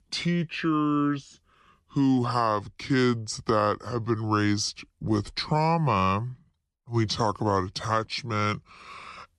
teachers who have kids that have been raised with trauma. We talk about attachment,